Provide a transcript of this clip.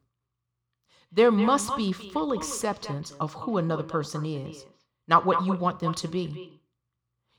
There must be full acceptance of who another person is, not what you want them to be.